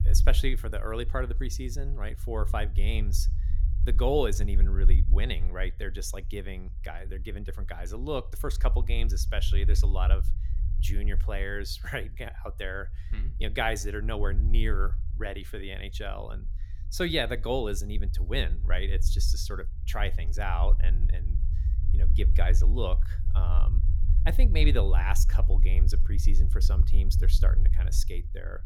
especially for the early part of the preseason, right? Four or five games, the goal isn't even really winning, right? They're just like giving guys they're giving different guys a look. The first couple games especially there's a lot of junior players right out there. Mm-hmm. You know, guys that are nowhere near ready for the NHL and so yeah, the goal isn't even to win, right? It's just to sort of try things out and and you know, give guys a look. Um I think maybe the last couple games of preseason for some teams, they're starting to kind of skate their